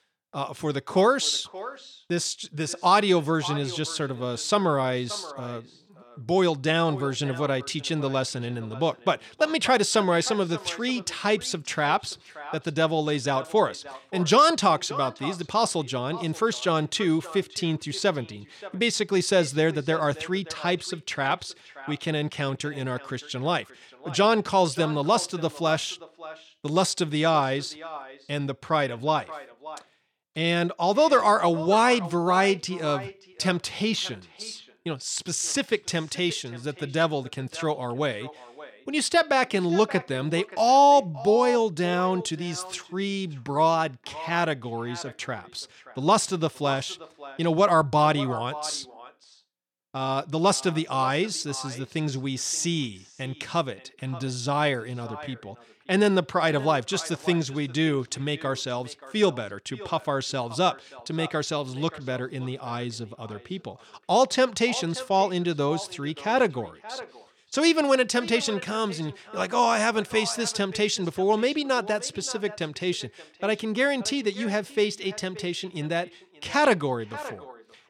uh, for the course this this audio version is just sort of a summarized uh, Boiled down version of what I teach in the lesson and in the book. But let me try to summarize some of the three types of traps that the devil lays out for us. And John talks about these, the Apostle John, in 1 John 2, 15 through 17. He basically says there that there are three types of traps we can encounter in our Christian life. John calls them the lust of the flesh, the lust of the eyes, and the pride of life. And although there are a wide variety of temptations, you know specific temptations that the devil can throw our way when you step back and look at them they all boil down to these three broad categories of traps the lust of the flesh you know what our body wants uh, the lust of the eyes, this is the things we see and covet and desire in other people. And then the pride of life, just the things we do to make ourselves feel better, to puff ourselves up, to make ourselves look better in the eyes of other people. All temptations fall into those three categories. So even when a temptation comes and you're like, oh, I haven't faced this temptation before, well, maybe not that specific temptation, but I can guarantee that you have faced a temptation in that category before